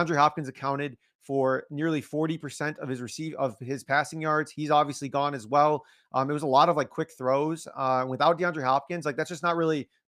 Hopkins accounted for nearly 40 percent of his receive of his passing yards. He's obviously gone as well. Um, it was a lot of like quick throws uh, without DeAndre Hopkins. Like that's just not really